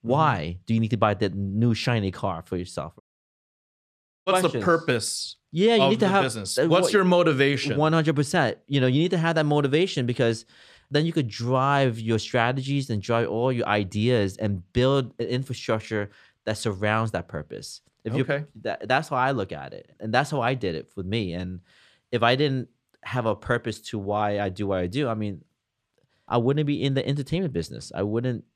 Why mm-hmm. do you need to buy that new shiny car for yourself? Right? what's the purpose? Yeah, you of need to have business. what's your motivation? One hundred percent. You know, you need to have that motivation because then you could drive your strategies and drive all your ideas and build an infrastructure that surrounds that purpose. If okay. You, that, that's how I look at it, and that's how I did it with me. And if I didn't have a purpose to why I do what I do, I mean, I wouldn't be in the entertainment business. I wouldn't